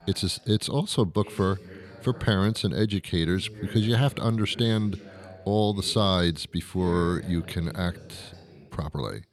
It's a, it's also a book for for parents and educators because you have to understand. All the sides before you can act properly